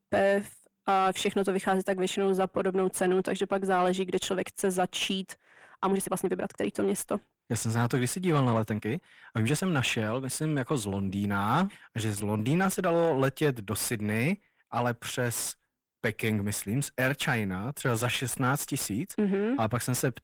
Perth, a všechno to vychází tak většinou za podobnou cenu, takže pak záleží, kde člověk chce začít a může si vlastně vybrat, který to město. Já jsem se na to si díval na letenky a vím, že jsem našel, myslím, jako z Londýna, že z Londýna se dalo letět do Sydney, ale přes Peking, myslím, z Air China, třeba za 16 tisíc. Mm-hmm. A pak jsem se